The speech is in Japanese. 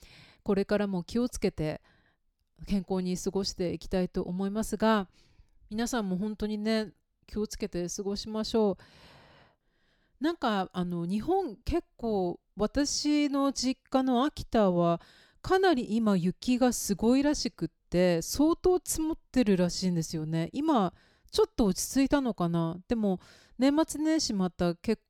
これからも気をつけて健康に過ごしていきたいと思いますが。皆さんも本当にね気をつけて過ごしましょうなんかあの日本結構私の実家の秋田はかなり今雪がすごいらしくって相当積もってるらしいんですよね今ちょっと落ち着いたのかなでも年末年、ね、始また結